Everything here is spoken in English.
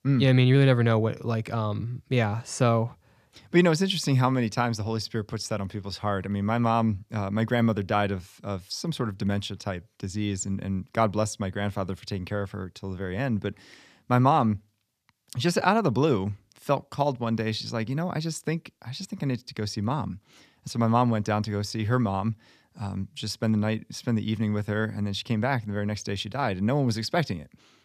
You know what I mean, you really never know what like um yeah. So, but you know, it's interesting how many times the Holy Spirit puts that on people's heart. I mean, my mom, uh, my grandmother died of, of some sort of dementia type disease, and, and God blessed my grandfather for taking care of her till the very end. But my mom, just out of the blue. Felt called one day. She's like, You know, I just think I just think I need to go see mom. And so my mom went down to go see her mom, um, just spend the night, spend the evening with her. And then she came back, and the very next day she died, and no one was expecting it.